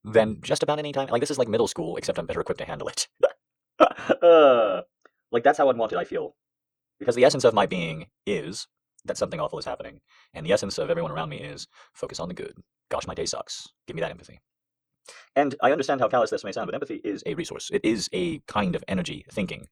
than just about any time. Like, this is like middle school, except I'm better equipped to handle it uh like that's how unwanted i feel because the essence of my being is that something awful is happening and the essence of everyone around me is focus on the good gosh my day sucks give me that empathy and i understand how callous this may sound but empathy is a resource it is a kind of energy thinking